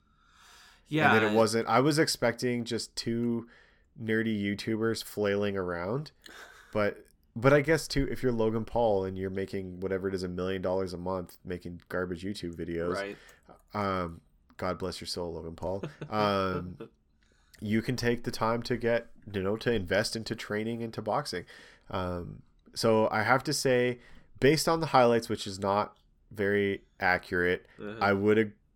Yeah, and that it wasn't. I was expecting just two nerdy YouTubers flailing around, but but I guess too, if you're Logan Paul and you're making whatever it is a million dollars a month making garbage YouTube videos, right? Um, God bless your soul, Logan Paul. Um, you can take the time to get you know to invest into training into boxing. Um, so I have to say, based on the highlights, which is not very accurate, uh-huh. I would